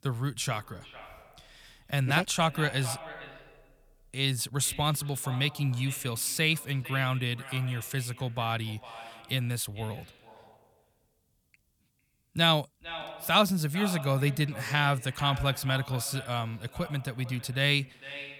the root chakra and is that it? chakra is is responsible for making you feel safe and grounded in your physical body in this world now thousands of years ago they didn't have the complex medical um, equipment that we do today